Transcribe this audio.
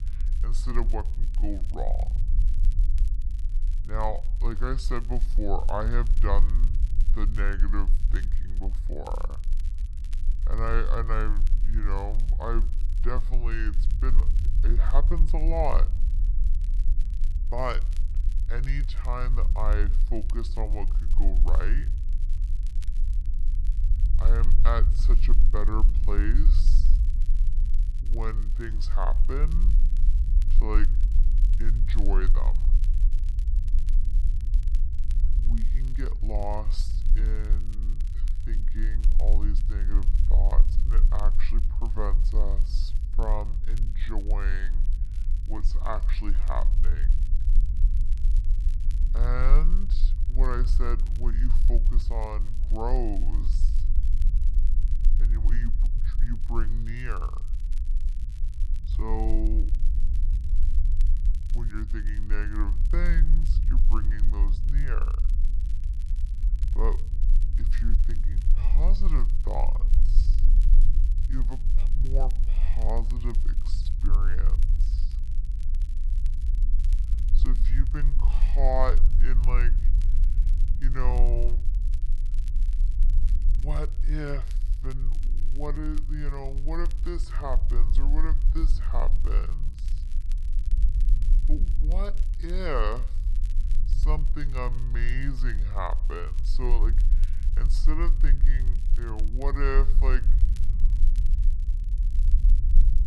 instead of what can go wrong now like i said before i have done the negative thinking before and i and i you know i've definitely it's been it happens a lot but Anytime that I focus on what could go right, I am at such a better place when things happen to like enjoy them. We can get lost in thinking all these negative thoughts, and it actually prevents us from enjoying what's actually happening. And what I said, what you focus on grows and what you, you bring near. So, when you're thinking negative things you're bringing those near but if you're thinking positive thoughts you have a p- more positive experience so if you've been caught in like you know what if and what if you know what if this happens or what if this happens but what if something amazing happens so like instead of thinking you know what if like